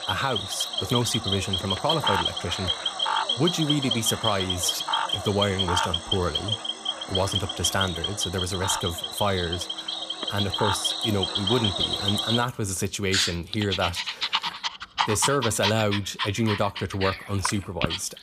a house with no supervision from a qualified electrician, would you really be surprised if the wiring was done poorly or wasn't up to standards? So there was a risk of fires. And of course, you know, we wouldn't be. And, and that was a situation here that the service allowed a junior doctor to work unsupervised.